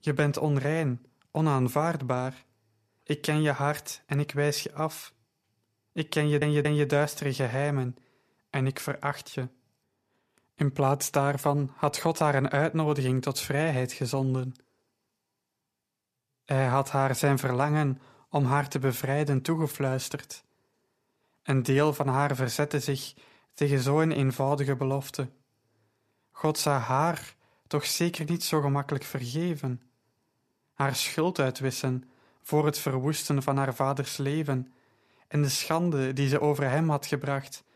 Je bent onrein, onaanvaardbaar, ik ken je hart en ik wijs je af, ik ken je duistere geheimen en ik veracht je. In plaats daarvan had God haar een uitnodiging tot vrijheid gezonden. Hij had haar zijn verlangen om haar te bevrijden toegefluisterd. Een deel van haar verzette zich tegen zo'n eenvoudige belofte. God zou haar toch zeker niet zo gemakkelijk vergeven, haar schuld uitwissen voor het verwoesten van haar vaders leven en de schande die ze over hem had gebracht